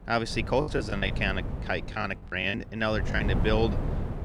obviously Costa's an iconic iconic brand and now they're trying to build